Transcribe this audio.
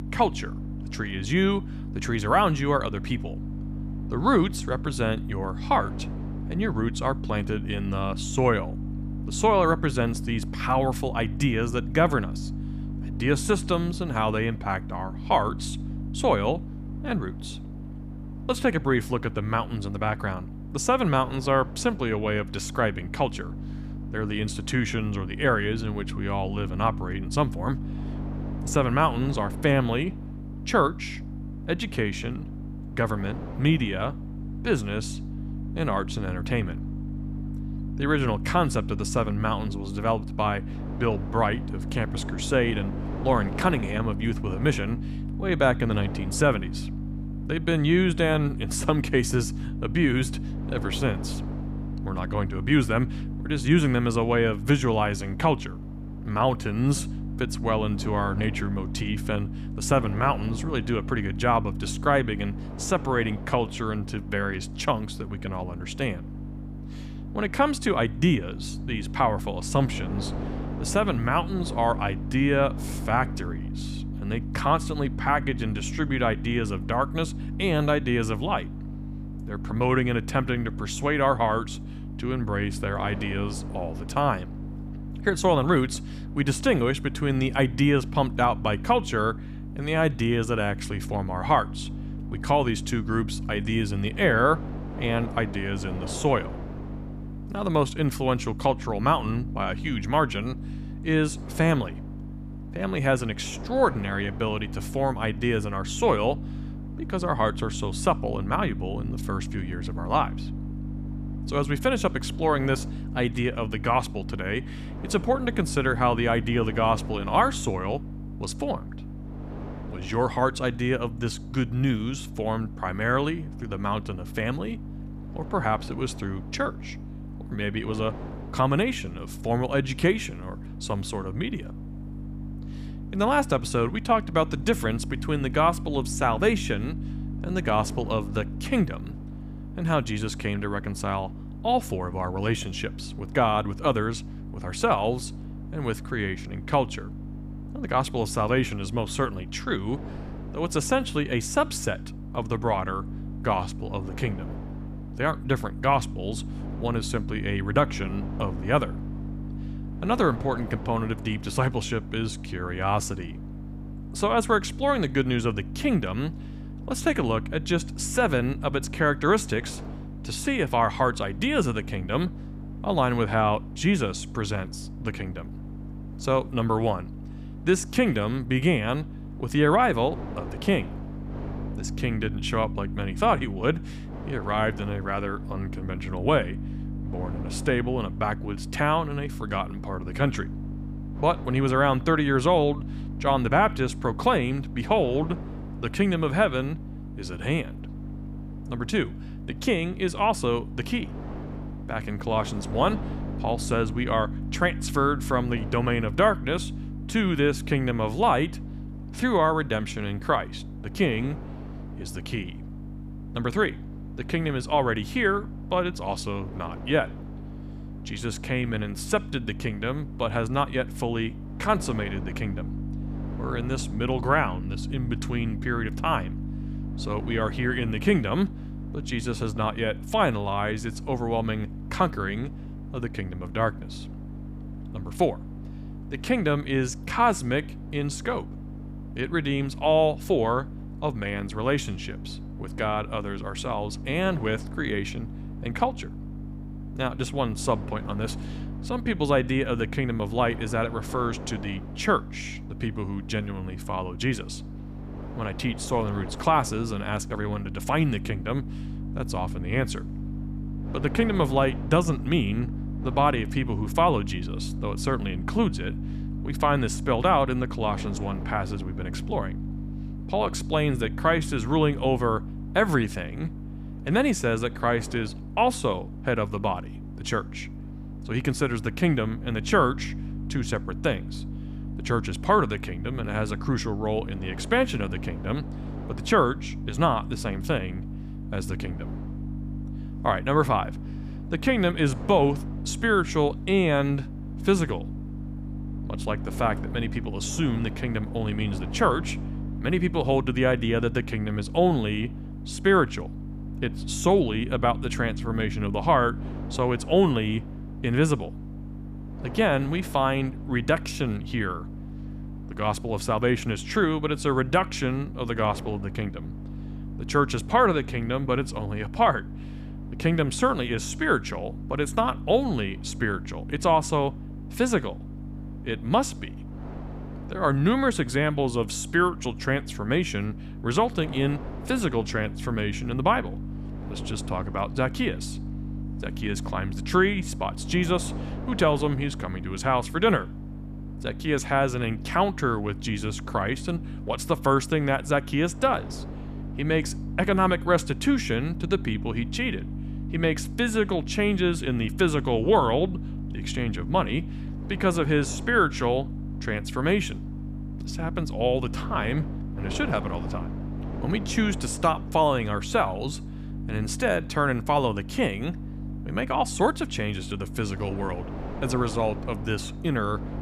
culture. The tree is you, the trees around you are other people. The roots represent your heart, and your roots are planted in the soil. The soil represents these powerful ideas that govern us, idea systems, and how they impact our hearts, soil, and roots. Let's take a brief look at the mountains in the background. The seven mountains are simply a way of describing culture, they're the institutions or the areas in which we all live and operate in some form. The seven mountains are family, church, education, government, media, business, and arts and entertainment. The original concept of the Seven Mountains was developed by Bill Bright of Campus Crusade and Lauren Cunningham of Youth with a Mission way back in the 1970s. They've been used and, in some cases, abused ever since. We're not going to abuse them, we're just using them as a way of visualizing culture. Mountains fits well into our nature motif, and the Seven Mountains really do a pretty good job of describing and separating culture into various chunks that we can all understand. When it comes to ideas, these powerful assumptions, the Seven Mountains are idea factories, and they constantly package and distribute ideas of darkness and ideas of light. They're promoting and attempting to persuade our hearts to embrace their ideas all the time. Here at Soil and Roots, we distinguish between the ideas pumped out by culture and the ideas that actually form our hearts. We call these two groups ideas in the air and ideas in the soil. Now, the most influential cultural mountain by a huge margin is family. Family has an extraordinary ability to form ideas in our soil because our hearts are so supple and malleable in the first few years of our lives. So, as we finish up exploring this idea of the gospel today, it's important to consider how the idea of the gospel in our soil was formed. Was your heart's idea of this good news formed primarily through the mountain of family, or perhaps it was through church? Or maybe it was a combination of formal education or some sort of media. In the last episode, we talked about the difference between the gospel of salvation and the gospel of the kingdom, and how Jesus came to reconcile all four of our relationships with God, with others, with ourselves, and with creation and culture. The gospel of salvation is most certainly true, though it's essentially a subset of the broader gospel of the kingdom. They aren't different gospels. One is simply a reduction of the other. Another important component of deep discipleship is curiosity. So, as we're exploring the good news of the kingdom, let's take a look at just seven of its characteristics to see if our heart's ideas of the kingdom align with how Jesus presents the kingdom. So, number one, this kingdom began with the arrival of the king. This king didn't show up like many thought he would. He arrived in a rather unconventional way, born in a stable in a backwoods town in a forgotten part of the country. But when he was around 30 years old, John the Baptist proclaimed, Behold, the kingdom of heaven is at hand. Number two, the king is also the key. Back in Colossians 1, Paul says we are transferred from the domain of darkness to this kingdom of light through our redemption in Christ. The king is the key. Number three, the kingdom is already here, but it's also not yet. Jesus came and incepted the kingdom, but has not yet fully consummated the kingdom. We're in this middle ground, this in between period of time. So we are here in the kingdom, but Jesus has not yet finalized its overwhelming conquering of the kingdom of darkness. Number four, the kingdom is cosmic in scope, it redeems all four of man's relationships. With God, others, ourselves, and with creation and culture. Now, just one sub point on this. Some people's idea of the kingdom of light is that it refers to the church, the people who genuinely follow Jesus. When I teach soil and roots classes and ask everyone to define the kingdom, that's often the answer. But the kingdom of light doesn't mean the body of people who follow Jesus, though it certainly includes it. We find this spelled out in the Colossians 1 passage we've been exploring. Paul explains that Christ is ruling over everything, and then he says that Christ is also head of the body, the church. So he considers the kingdom and the church two separate things. The church is part of the kingdom and it has a crucial role in the expansion of the kingdom, but the church is not the same thing as the kingdom. All right, number five the kingdom is both spiritual and physical. Much like the fact that many people assume the kingdom only means the church. Many people hold to the idea that the kingdom is only spiritual. It's solely about the transformation of the heart, so it's only invisible. Again, we find reduction here. The gospel of salvation is true, but it's a reduction of the gospel of the kingdom. The church is part of the kingdom, but it's only a part. The kingdom certainly is spiritual, but it's not only spiritual, it's also physical. It must be. There are numerous examples of spiritual transformation resulting in physical transformation in the Bible. Let's just talk about Zacchaeus. Zacchaeus climbs the tree, spots Jesus, who tells him he's coming to his house for dinner. Zacchaeus has an encounter with Jesus Christ, and what's the first thing that Zacchaeus does? He makes economic restitution to the people he cheated. He makes physical changes in the physical world, the exchange of money, because of his spiritual. Transformation. This happens all the time, and it should happen all the time. When we choose to stop following ourselves and instead turn and follow the king, we make all sorts of changes to the physical world as a result of this inner